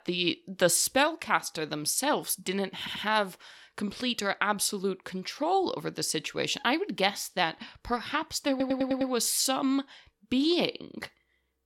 the the spellcaster themselves didn't have complete or absolute control over the situation. I would guess that perhaps there was some being